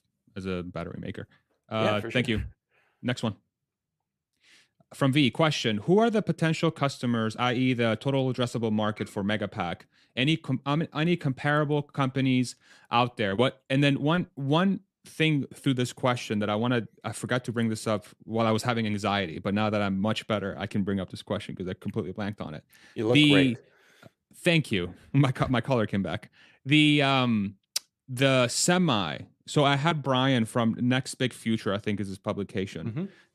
as a battery maker uh, yeah, sure. thank you next one from v question who are the potential customers i.e. the total addressable market for megapack any um, any comparable companies out there what and then one one thing through this question that i want to i forgot to bring this up while i was having anxiety but now that i'm much better i can bring up this question because i completely blanked on it you look the, great. thank you my my caller came back the um, the semi so I had Brian from Next Big Future, I think, is his publication. Mm-hmm.